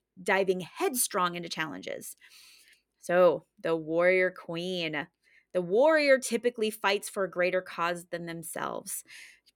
diving headstrong into challenges. So, the warrior queen. The warrior typically fights for a greater cause than themselves.